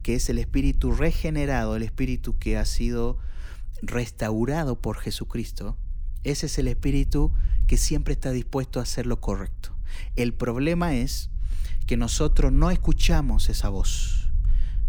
que es el espíritu regenerado, el espíritu que ha sido restaurado por Jesucristo, ese es el espíritu que siempre está dispuesto a hacer lo correcto. El problema es que nosotros no escuchamos esa voz